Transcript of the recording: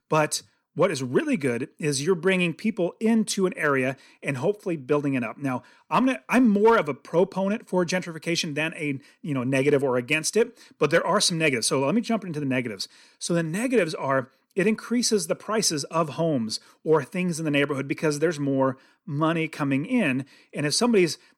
but what is really good is you're bringing people into an area and hopefully building it up. Now, I'm, gonna, I'm more of a proponent for gentrification than a, you know, negative or against it, but there are some negatives. So, let me jump into the negatives. So, the negatives are it increases the prices of homes or things in the neighborhood because there's more money coming in. And if somebody's,